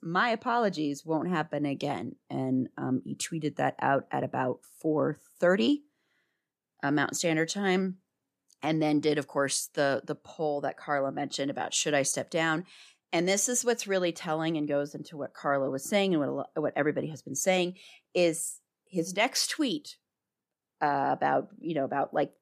My apologies won't happen again. And um, he tweeted that out at about 4:30, uh, Mountain Standard Time, and then did, of course, the the poll that Carla mentioned about should I step down? And this is what's really telling and goes into what Carla was saying and what what everybody has been saying is his next tweet uh, about you know about like